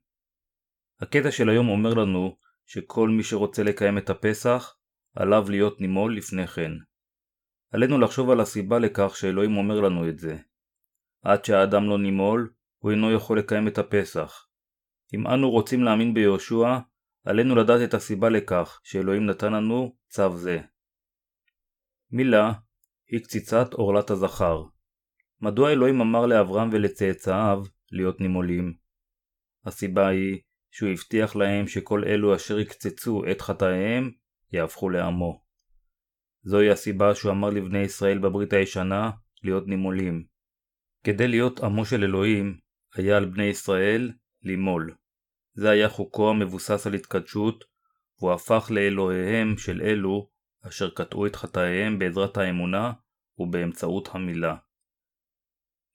הקטע של היום אומר לנו שכל מי שרוצה לקיים את הפסח, עליו להיות נימול לפני כן. עלינו לחשוב על הסיבה לכך שאלוהים אומר לנו את זה. עד שהאדם לא נימול, הוא אינו יכול לקיים את הפסח. אם אנו רוצים להאמין ביהושע, עלינו לדעת את הסיבה לכך שאלוהים נתן לנו צו זה. מילה היא קציצת עורלת הזכר. מדוע אלוהים אמר לאברהם ולצאצאיו להיות נימולים? הסיבה היא שהוא הבטיח להם שכל אלו אשר יקצצו את חטאיהם יהפכו לעמו. זוהי הסיבה שהוא אמר לבני ישראל בברית הישנה להיות נימולים. כדי להיות עמו של אלוהים היה על בני ישראל לימול. זה היה חוקו המבוסס על התקדשות והוא הפך לאלוהיהם של אלו אשר קטעו את חטאיהם בעזרת האמונה ובאמצעות המילה.